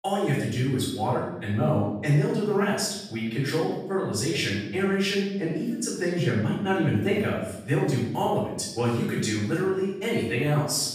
All you have to do is water and mow, and they'll do the rest: weed control, fertilization, aeration, and even some things you might not even think of. They'll do all of it, while well, you can do literally anything else.